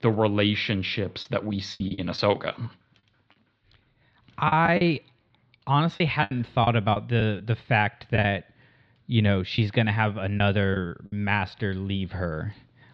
the relationships that we see in Ahsoka. I honestly hadn't thought about the, the fact that, you know, she's going to have another master leave her.